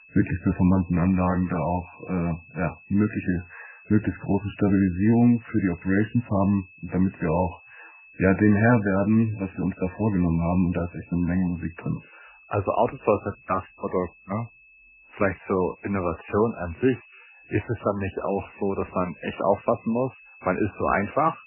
wirklich performanten Anlagen da auch eine äh, ja, mögliche, möglichst große Stabilisierung für die Operations haben, damit wir auch ja, dem Herr werden, was wir uns da vorgenommen haben. Und da ist echt eine Menge Musik drin. Also Autosource ja das Produkt, ne? vielleicht zur so Innovation an sich. Ist es dann nicht auch so, dass man echt aufpassen muss, man ist so einfach?